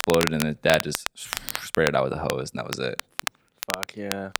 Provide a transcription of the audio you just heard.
And his dad just yeah. sprayed it out with a hose, and that was it. Fuck yeah!